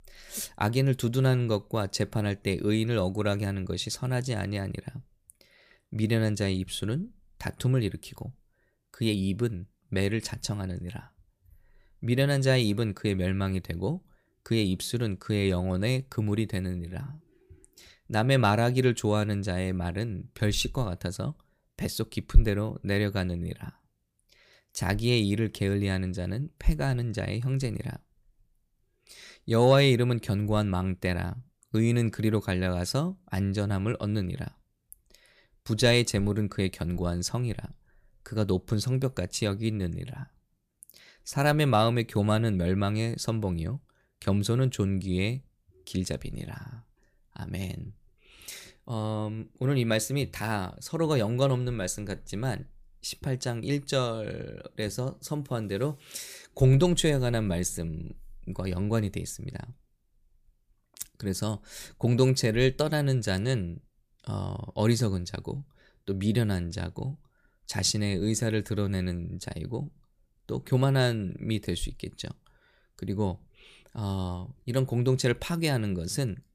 악인을 두둔하는 것과 재판할 때 의인을 억울하게 하는 것이 선하지 아니하니라. 미련한 자의 입술은 다툼을 일으키고 그의 입은 매를 자청하느니라. 미련한 자의 입은 그의 멸망이 되고 그의 입술은 그의 영혼의 그물이 되느니라. 남의 말하기를 좋아하는 자의 말은 별식과 같아서 뱃속 깊은 대로 내려가느니라. 자기의 일을 게을리하는 자는 패가하는 자의 형제니라. 여호와의 이름은 견고한 망대라 의인은 그리로 갈려가서 안전함을 얻느니라 부자의 재물은 그의 견고한 성이라 그가 높은 성벽 같이 여기 있느니라 사람의 마음의 교만은 멸망의 선봉이요 겸손은 존귀의 길잡이니라 아멘. 어, 오늘 이 말씀이 다 서로가 연관 없는 말씀 같지만 18장 1절에서 선포한 대로 공동체에 관한 말씀. 과 연관이 돼 있습니다. 그래서 공동체를 떠나는 자는 어, 어리석은 자고 또 미련한 자고 자신의 의사를 드러내는 자이고 또 교만함이 될수 있겠죠. 그리고 어, 이런 공동체를 파괴하는 것은